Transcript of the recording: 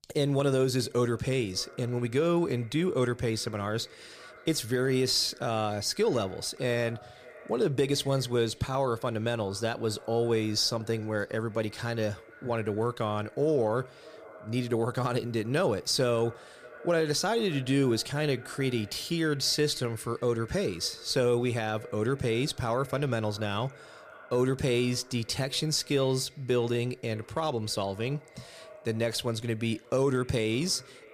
And one of those is odor pays. And when we go and do odor pay seminars, it's various uh, skill levels. And one of the biggest ones was power fundamentals. That was always something where everybody kind of wanted to work on or needed to work on it and didn't know it. So what I decided to do was kind of create a tiered system for odor pays. So we have odor pays power fundamentals now. Odor pays detection skills building and problem solving. The next one's gonna be odor pays,